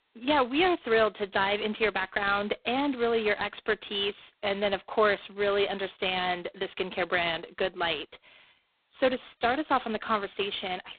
Yeah, we are thrilled to dive into your background and really your expertise. And then, of course, really understand the skincare brand Good Light. So, to start us off on the conversation, I